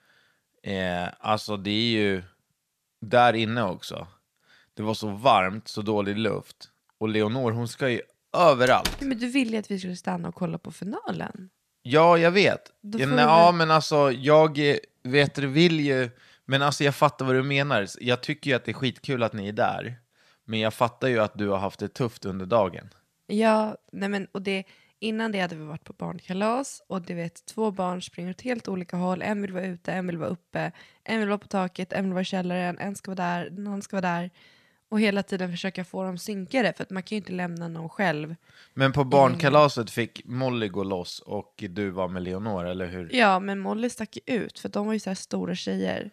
Eh, alltså det är ju där inne också. Det var så varmt, så dålig luft. Och Leonor hon ska ju... Överallt. Men du ville ju att vi skulle stanna och kolla på finalen. Ja, jag vet. Ja, du... ja, men alltså, jag vet, vill ju Men alltså, jag vet fattar vad du menar. Jag tycker ju att det är skitkul att ni är där. Men jag fattar ju att du har haft det tufft under dagen. Ja, nej, men, och det, innan det hade vi varit på barnkalas och du vet två barn springer åt helt olika håll. En vill vara ute, en vill vara uppe, en vill vara på taket, en vill vara i källaren, en ska vara där, någon ska vara där. Och hela tiden försöka få dem synkade. För att man kan ju inte lämna någon själv. Men på barnkalaset in. fick Molly gå loss och du var med Leonore, eller hur? Ja, men Molly stack ut. För att de var ju så här stora tjejer.